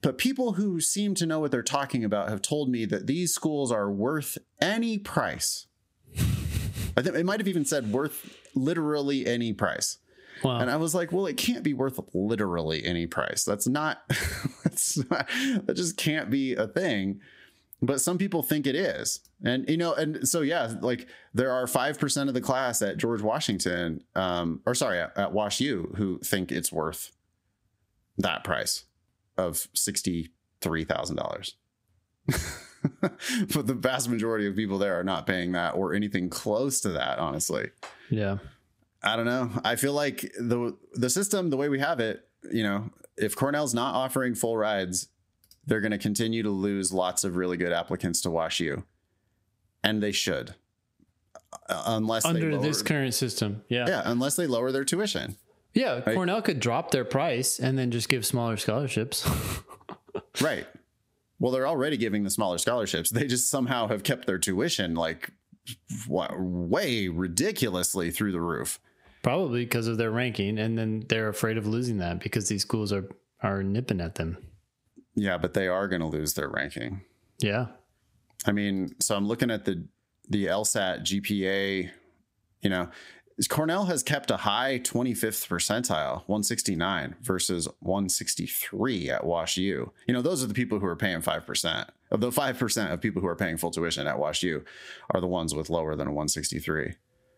But people who seem to know what they're talking about have told me that these schools are worth any price. I think It might have even said worth literally any price, wow. and I was like, "Well, it can't be worth literally any price. That's not that's not, that just can't be a thing." But some people think it is, and you know, and so yeah, like there are five percent of the class at George Washington, um, or sorry, at, at Wash U who think it's worth that price of sixty three thousand dollars. but the vast majority of people there are not paying that or anything close to that honestly yeah i don't know i feel like the the system the way we have it you know if cornell's not offering full rides they're going to continue to lose lots of really good applicants to wash you and they should unless under they lower, this current system yeah yeah unless they lower their tuition yeah right. cornell could drop their price and then just give smaller scholarships right well they're already giving the smaller scholarships. They just somehow have kept their tuition like wh- way ridiculously through the roof. Probably because of their ranking and then they're afraid of losing that because these schools are are nipping at them. Yeah, but they are going to lose their ranking. Yeah. I mean, so I'm looking at the the LSAT, GPA, you know, is Cornell has kept a high 25th percentile, 169 versus 163 at Wash U. You know, those are the people who are paying 5% of the 5% of people who are paying full tuition at Wash U are the ones with lower than